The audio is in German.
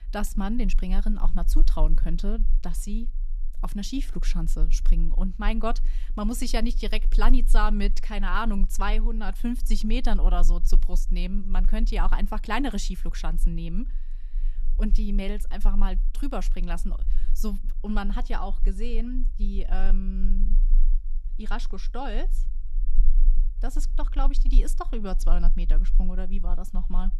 dass man den Springerinnen auch mal zutrauen könnte, dass sie auf einer Skiflugschanze springen. Und mein Gott, man muss sich ja nicht direkt Planiza mit, keine Ahnung, 250 Metern oder so zur Brust nehmen. Man könnte ja auch einfach kleinere Skiflugschanzen nehmen und die Mädels einfach mal drüber springen lassen. So, und man hat ja auch gesehen, die ähm, Iraschko Stolz, das ist doch, glaube ich, die, die ist doch über 200 Meter gesprungen, oder wie war das nochmal?